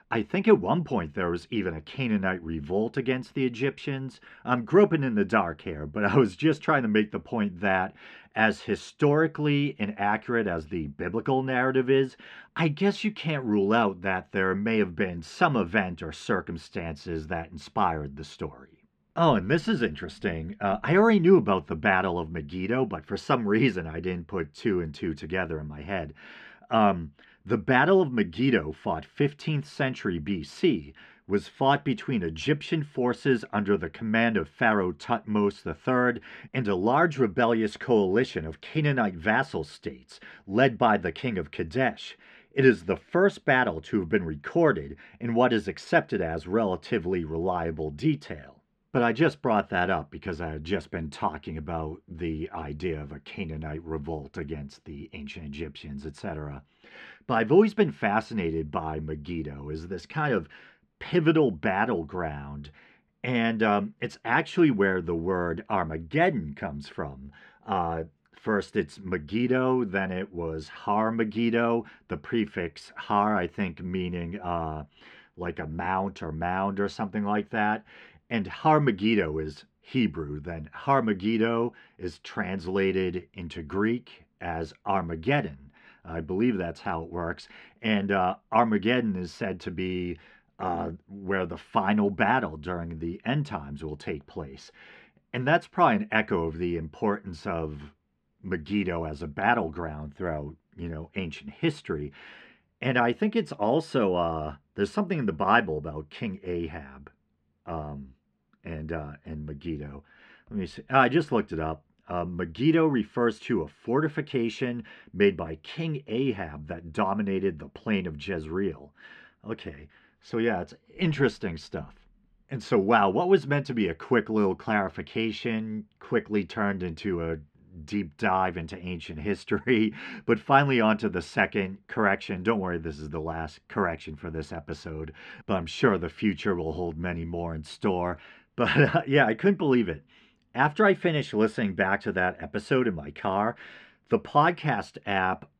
I think at one point there was even a Canaanite revolt against the Egyptians. I'm groping in the dark here, but I was just trying to make the point that, as historically inaccurate as the biblical narrative is, I guess you can't rule out that there may have been some event or circumstances that inspired the story oh and this is interesting uh, i already knew about the battle of megiddo but for some reason i didn't put two and two together in my head um, the battle of megiddo fought 15th century bc was fought between egyptian forces under the command of pharaoh thutmose iii and a large rebellious coalition of canaanite vassal states led by the king of kadesh it is the first battle to have been recorded in what is accepted as relatively reliable detail but I just brought that up because I had just been talking about the idea of a Canaanite revolt against the ancient Egyptians, etc. But I've always been fascinated by Megiddo as this kind of pivotal battleground. And um, it's actually where the word Armageddon comes from. Uh, first it's Megiddo, then it was Har Megiddo, the prefix Har, I think, meaning uh, like a mount or mound or something like that. And Armageddon is Hebrew. Then Armageddon is translated into Greek as Armageddon. I believe that's how it works. And uh, Armageddon is said to be uh, where the final battle during the end times will take place. And that's probably an echo of the importance of Megiddo as a battleground throughout you know ancient history. And I think it's also uh, there's something in the Bible about King Ahab. Um, and uh, and Megiddo, let me see. Oh, I just looked it up. Uh, Megiddo refers to a fortification made by King Ahab that dominated the plain of Jezreel. Okay, so yeah, it's interesting stuff. And so, wow, what was meant to be a quick little clarification quickly turned into a deep dive into ancient history. But finally, onto the second correction. Don't worry, this is the last correction for this episode. But I'm sure the future will hold many more in store. But uh, yeah, I couldn't believe it. After I finished listening back to that episode in my car, the podcast app